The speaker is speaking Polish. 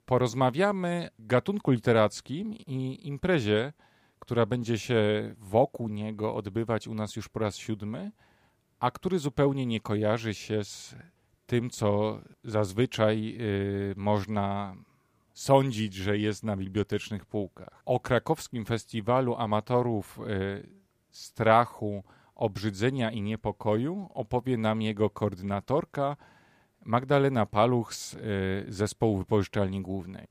porozmawiamy o gatunku literackim i imprezie, która będzie się wokół niego odbywać u nas już po raz siódmy, a który zupełnie nie kojarzy się z. Tym, co zazwyczaj można sądzić, że jest na bibliotecznych półkach. O krakowskim festiwalu amatorów strachu, obrzydzenia i niepokoju opowie nam jego koordynatorka Magdalena Paluch z Zespołu Wypożyczalni Głównej.